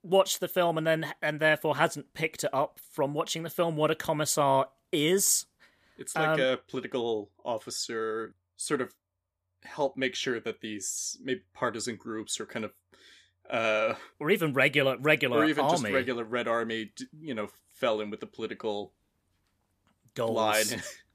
Watched the film and then, and therefore hasn't picked it up from watching the film. What a commissar is, it's like um, a political officer sort of help make sure that these maybe partisan groups or kind of, uh, or even regular, regular, or even Army. just regular Red Army, you know, fell in with the political Goals. line.